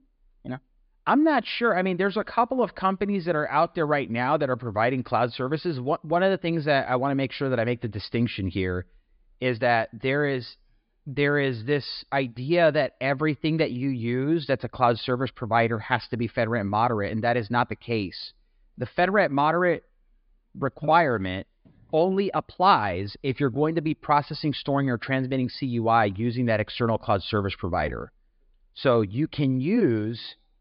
know, I'm not sure. I mean, there's a couple of companies that are out there right now that are providing cloud services. What, one of the things that I want to make sure that I make the distinction here is that there is. There is this idea that everything that you use that's a cloud service provider has to be FedRAMP moderate, and that is not the case. The FedRAMP moderate requirement only applies if you're going to be processing, storing, or transmitting CUI using that external cloud service provider. So you can use